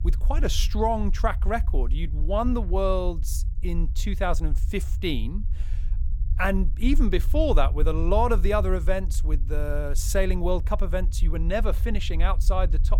with quite a strong track record. You'd won the Worlds in 2015. And even before that, with a lot of the other events, with the Sailing World Cup events, you were never finishing outside the